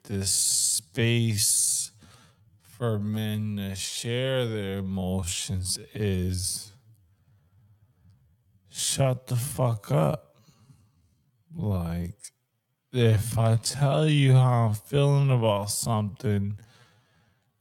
this space for men to share their emotions is shut the fuck up. Like if I tell you how I'm feeling about something,